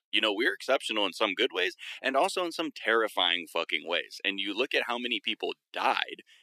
You know, we're exceptional in some good ways and also in some terrifying fucking ways. And you look at how many people died